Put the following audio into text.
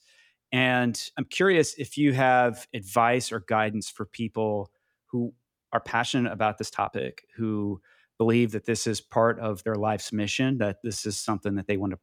And I'm curious if you have advice or guidance for people who are passionate about this topic, who believe that this is part of their life's mission, that this is something that they want to